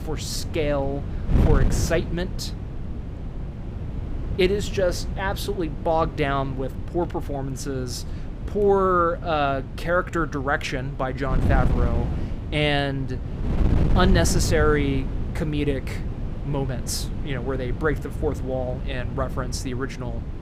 for scale for excitement it is just absolutely bogged down with poor performances poor uh, character direction by john favreau and unnecessary comedic Moments, you know, where they break the fourth wall and reference the original